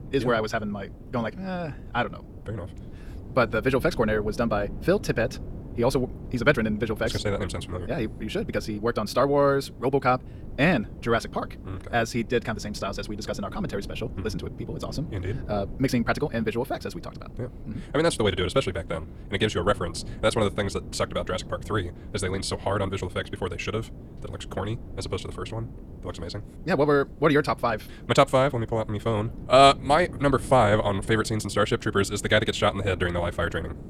is where I was having my going like, "Eh, I don't know. Fair enough. But the visual effects coordinator was done by Phil Tippett. He also. He's a veteran in visual effects. I was going to say that name sounds familiar. Yeah, he, you should, because he worked on Star Wars, Robocop, and Jurassic Park. Okay. As he did kind of the same styles as we discussed in our commentary special. Mm-hmm. Listen to it, people. It's awesome. Indeed. Uh, mixing practical and visual effects, as we talked about. Yeah. Mm-hmm. I mean, that's the way to do it, especially back then. And it gives you a reference. And that's one of the things that sucked about Jurassic Park 3 as they lean so hard on visual effects before they should have that it looks corny as opposed to the first one that looks amazing yeah what were what are your top five my top five let me pull out my phone uh my number five on favorite scenes in starship troopers is the guy that gets shot in the head during the live fire training